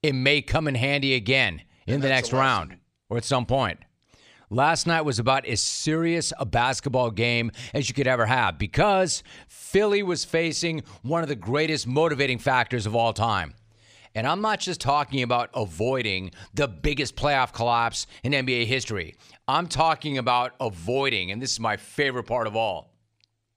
It may come in handy again. In and the next awesome. round, or at some point. Last night was about as serious a basketball game as you could ever have because Philly was facing one of the greatest motivating factors of all time. And I'm not just talking about avoiding the biggest playoff collapse in NBA history, I'm talking about avoiding, and this is my favorite part of all